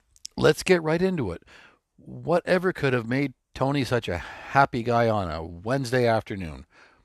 let's get right into it. Whatever could have made Tony such a happy guy on a Wednesday afternoon?